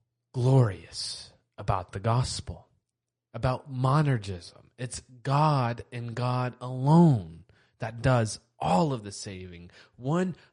glorious about the gospel, about monergism. It's God and God alone that does all of the saving,